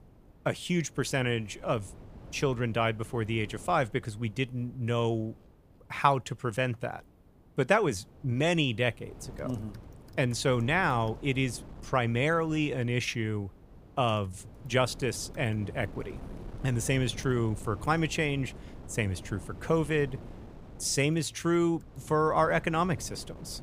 a huge percentage of children died before the age of five because we didn't know how to prevent that. But that was many decades ago. Mm-hmm. And so now it is primarily an issue of justice and equity. And the same is true for climate change. Same is true for COVID. Same is true for our economic systems.